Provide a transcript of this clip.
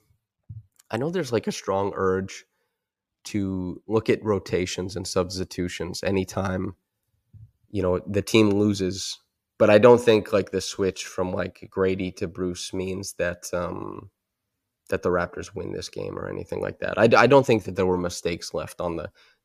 I know there's like a strong urge to look at rotations and substitutions anytime, you know, the team loses but i don't think like the switch from like grady to bruce means that um that the raptors win this game or anything like that i, d- I don't think that there were mistakes left on the